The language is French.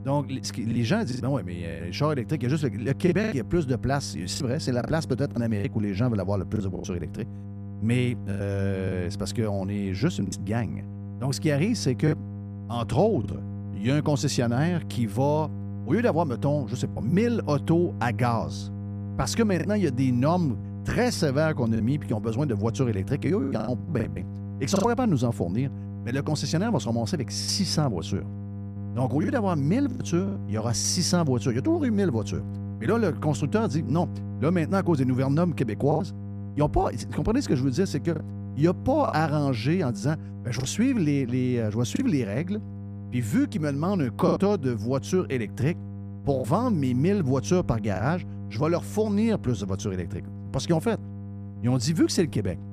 Donc, les gens disent, ben oui, mais les euh, chars électriques, il y a juste. Le, le Québec, il y a plus de place. C'est vrai, c'est la place peut-être en Amérique où les gens veulent avoir le plus de voitures électriques. Mais euh, c'est parce qu'on est juste une petite gang. Donc, ce qui arrive, c'est que, entre autres, il y a un concessionnaire qui va, au lieu d'avoir, mettons, je sais pas, 1000 autos à gaz, parce que maintenant, il y a des normes très sévères qu'on a mises et qui ont besoin de voitures électriques, et eux qui n'en ont pas bien, ben, et qui ne sont pas capables de nous en fournir. Mais le concessionnaire va se remoncer avec 600 voitures. Donc, au lieu d'avoir 1000 voitures, il y aura 600 voitures. Il y a toujours eu 1000 voitures. Mais là, le constructeur dit non. Là, maintenant, à cause des nouvelles normes québécoises, ils n'ont pas. Vous comprenez ce que je veux dire? C'est qu'il n'a pas arrangé en disant ben, je, vais suivre les, les, euh, je vais suivre les règles. Puis, vu qu'ils me demandent un quota de voitures électriques pour vendre mes 1000 voitures par garage, je vais leur fournir plus de voitures électriques. Ce n'est pas ce qu'ils ont fait. Ils ont dit vu que c'est le Québec